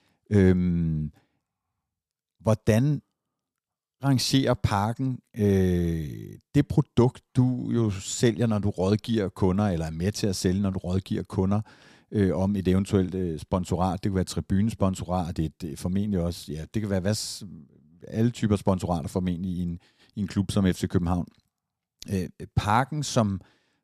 øhm, hvordan rangerer parken øh, det produkt du jo sælger når du rådgiver kunder eller er med til at sælge når du rådgiver kunder øh, om et eventuelt øh, sponsorat det kan være et tribunesponsorat det er formentlig også ja, det kunne være, hvad, alle typer sponsorater formentlig i en, i en klub som FC København parken som,